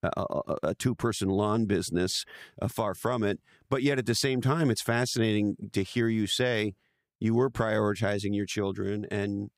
a two person lawn business uh, far from it but yet at the same time it's fascinating to hear you say you were prioritizing your children and